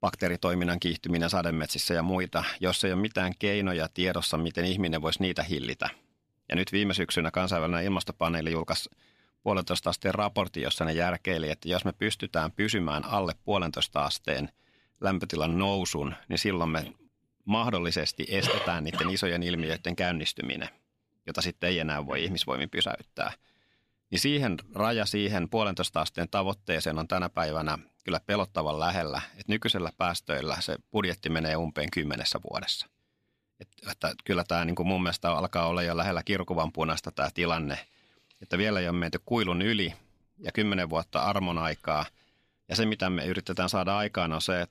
bakteeritoiminnan kiihtyminen sademetsissä ja muita, joissa ei ole mitään keinoja tiedossa, miten ihminen voisi niitä hillitä. Ja nyt viime syksynä kansainvälinen ilmastopaneeli julkaisi puolentoista asteen raportin, jossa ne järkeili, että jos me pystytään pysymään alle puolentoista asteen lämpötilan nousun, niin silloin me mahdollisesti estetään niiden isojen ilmiöiden käynnistyminen, jota sitten ei enää voi ihmisvoimin pysäyttää. Niin siihen raja, siihen puolentoista asteen tavoitteeseen on tänä päivänä kyllä pelottavan lähellä, että nykyisellä päästöillä se budjetti menee umpeen kymmenessä vuodessa. Että, että kyllä tämä niin kuin mun mielestä alkaa olla jo lähellä kirkuvan punaista tämä tilanne, että vielä ei ole menty kuilun yli ja kymmenen vuotta armon aikaa, ja se, mitä me yritetään saada aikaan, on se,